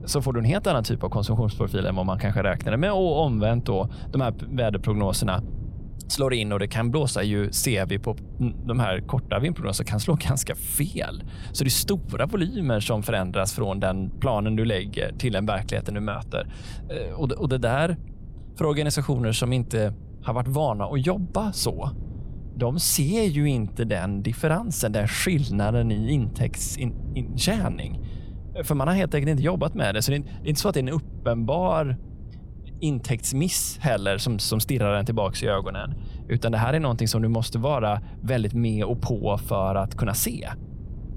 så får du en helt annan typ av konsumtionsprofil än vad man kanske räknade med. Och omvänt då, de här väderprognoserna slår in och det kan blåsa, ju, ser vi på de här korta vindprognoserna, så kan slå ganska fel. Så det är stora volymer som förändras från den planen du lägger till den verkligheten du möter. Och det där, för organisationer som inte har varit vana att jobba så, de ser ju inte den differensen, den skillnaden i intäktsintjäning. För man har helt enkelt inte jobbat med det, så det är inte så att det är en uppenbar intäktsmiss heller som, som stirrar den tillbaks i ögonen. Utan det här är någonting som du måste vara väldigt med och på för att kunna se.